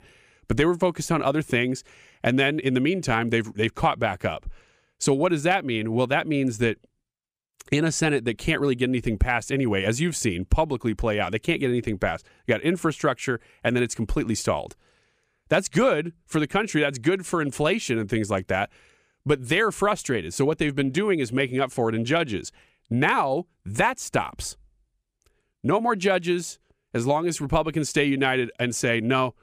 but they were focused on other things. and then in the meantime, they've, they've caught back up. so what does that mean? well, that means that in a senate that can't really get anything passed anyway, as you've seen publicly play out, they can't get anything passed. you've got infrastructure, and then it's completely stalled. That's good for the country. That's good for inflation and things like that. But they're frustrated. So, what they've been doing is making up for it in judges. Now, that stops. No more judges as long as Republicans stay united and say, no,